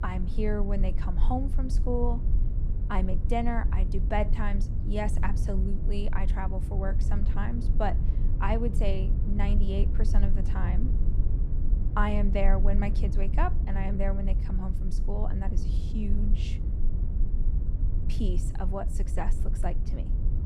I'm here when they come home from school. I make dinner, I do bedtimes. Yes, absolutely. I travel for work sometimes, but I would say 98% of the time, I am there when my kids wake up and I am there when they come home from school. And that is a huge piece of what success looks like to me.